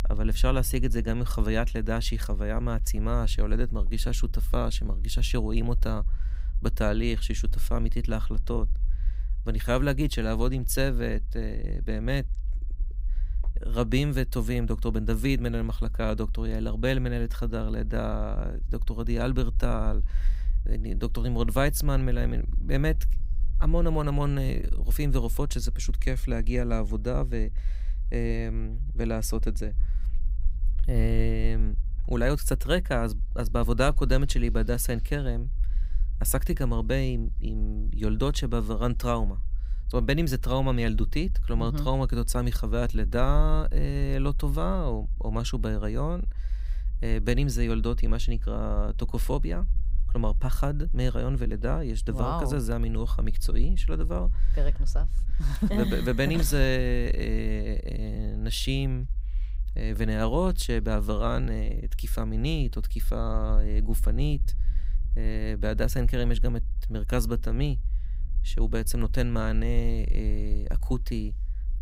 אבל אפשר להשיג את זה גם עם חוויית לידה, שהיא חוויה מעצימה, שהולדת מרגישה שותפה, שמרגישה שרואים אותה בתהליך, שהיא שותפה אמיתית להחלטות. ואני חייב להגיד שלעבוד עם צוות, באמת, רבים וטובים, דוקטור בן דוד, מנהל מחלקה, דוקטור יעל ארבל, מנהלת חדר לידה, דוקטור עדי אלברטל, דוקטור נמרוד ויצמן, מלא... באמת, המון המון המון רופאים ורופאות, שזה פשוט כיף להגיע לעבודה ו... ולעשות את זה. אולי עוד קצת רקע, אז, אז בעבודה הקודמת שלי בהדסה עין כרם, עסקתי גם הרבה עם, עם יולדות שבעברן טראומה. זאת אומרת, בין אם זה טראומה מילדותית, כלומר, mm-hmm. טראומה כתוצאה מחוויית לידה אה, לא טובה, או, או משהו בהיריון, אה, בין אם זה יולדות עם מה שנקרא טוקופוביה, כלומר, פחד מהיריון ולידה, יש דבר וואו. כזה, זה המינוח המקצועי של הדבר. פרק נוסף. וב, ובין אם זה אה, אה, נשים אה, ונערות שבעברן אה, תקיפה מינית, או אה, תקיפה אה, גופנית, בהדסה אה, עין כרם יש גם את מרכז בתמי, שהוא בעצם נותן מענה אקוטי